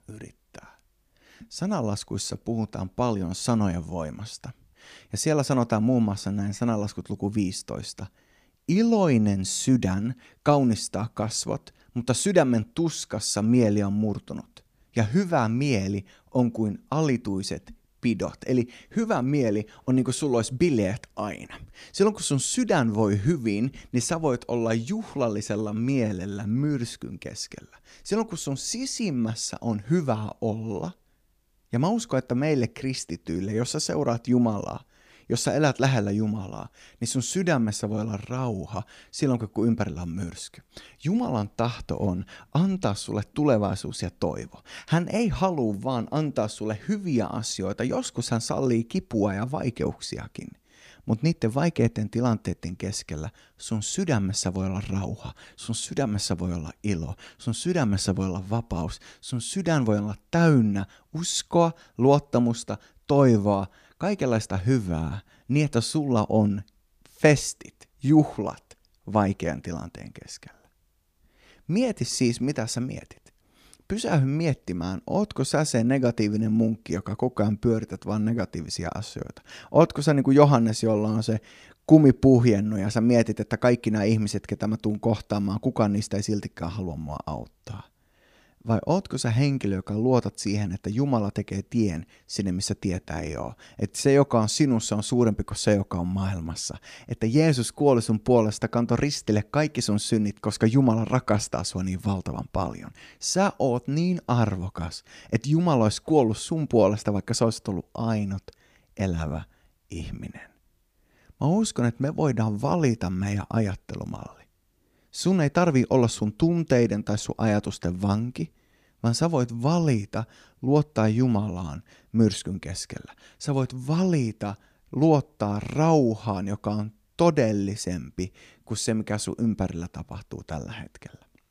yrittää. Sanalaskuissa puhutaan paljon sanojen voimasta, ja siellä sanotaan muun muassa näin sanalaskut luku 15. Iloinen sydän kaunistaa kasvot, mutta sydämen tuskassa mieli on murtunut. Ja hyvä mieli on kuin alituiset pidot. Eli hyvä mieli on niin kuin sulla olisi bileet aina. Silloin kun sun sydän voi hyvin, niin sä voit olla juhlallisella mielellä myrskyn keskellä. Silloin kun sun sisimmässä on hyvää olla, ja mä uskon, että meille kristityille, jos sä seuraat Jumalaa, jos sä elät lähellä Jumalaa, niin sun sydämessä voi olla rauha silloin, kun ympärillä on myrsky. Jumalan tahto on antaa sulle tulevaisuus ja toivo. Hän ei halua vaan antaa sulle hyviä asioita. Joskus hän sallii kipua ja vaikeuksiakin. Mutta niiden vaikeiden tilanteiden keskellä sun sydämessä voi olla rauha, sun sydämessä voi olla ilo, sun sydämessä voi olla vapaus, sun sydän voi olla täynnä uskoa, luottamusta, toivoa, kaikenlaista hyvää, niin että sulla on festit, juhlat vaikean tilanteen keskellä. Mieti siis, mitä sä mietit. Pysähdy miettimään, ootko sä se negatiivinen munkki, joka koko ajan pyörität vain negatiivisia asioita. Ootko sä niin kuin Johannes, jolla on se kumi ja sä mietit, että kaikki nämä ihmiset, ketä mä tuun kohtaamaan, kukaan niistä ei siltikään halua mua auttaa vai ootko sä henkilö, joka luotat siihen, että Jumala tekee tien sinne, missä tietää ei ole. Että se, joka on sinussa, on suurempi kuin se, joka on maailmassa. Että Jeesus kuoli sun puolesta, kanto ristille kaikki sun synnit, koska Jumala rakastaa sua niin valtavan paljon. Sä oot niin arvokas, että Jumala olisi kuollut sun puolesta, vaikka sä olisit ollut ainut elävä ihminen. Mä uskon, että me voidaan valita meidän ajattelumalli. Sun ei tarvi olla sun tunteiden tai sun ajatusten vanki, vaan sä voit valita luottaa Jumalaan myrskyn keskellä. Sä voit valita luottaa rauhaan, joka on todellisempi kuin se, mikä sun ympärillä tapahtuu tällä hetkellä.